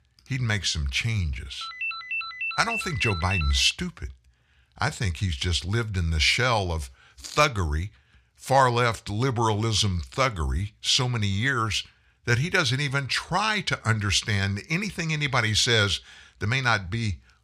he'd make some changes i don't think joe biden's stupid I think he's just lived in the shell of thuggery, far left liberalism thuggery, so many years that he doesn't even try to understand anything anybody says that may not be